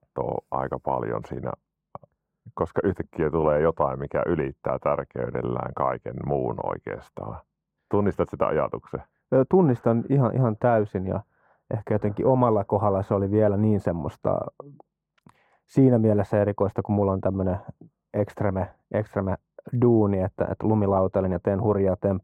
aika paljon siinä, koska yhtäkkiä tulee jotain, mikä ylittää tärkeydellään kaiken muun oikeastaan. Tunnistat sitä ajatuksen? Ja tunnistan ihan, ihan täysin ja ehkä jotenkin omalla kohdalla se oli vielä niin semmoista. Siinä mielessä erikoista, kun mulla on tämmöinen ekstreme extreme duuni, että, että lumilautelin ja teen hurjia